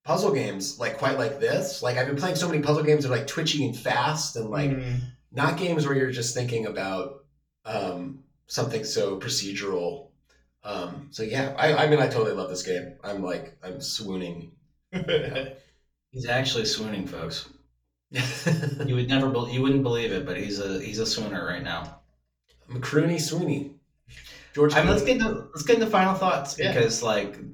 puzzle games like quite like this like i've been playing so many puzzle games that are like twitchy and fast and like mm. not games where you're just thinking about um something so procedural um so yeah i i mean i totally love this game i'm like i'm swooning right He's actually swooning, folks. you would never, be, you wouldn't believe it, but he's a he's a swooner right now. McCrooney Swoony, George. Clooney. I mean, let's get into, let's get into final thoughts because, yeah. like,